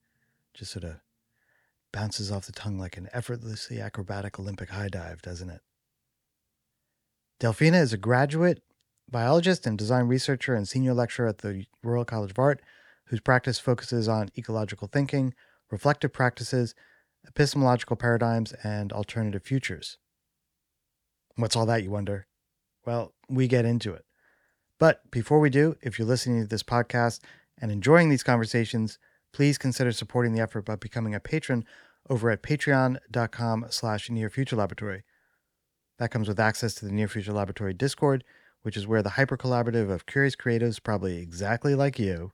Just sort of bounces off the tongue like an effortlessly acrobatic Olympic high dive, doesn't it? Delfina is a graduate Biologist and design researcher, and senior lecturer at the Royal College of Art, whose practice focuses on ecological thinking, reflective practices, epistemological paradigms, and alternative futures. What's all that you wonder? Well, we get into it. But before we do, if you're listening to this podcast and enjoying these conversations, please consider supporting the effort by becoming a patron over at patreoncom slash laboratory. That comes with access to the Near Future Laboratory Discord. Which is where the hyper collaborative of curious creatives, probably exactly like you,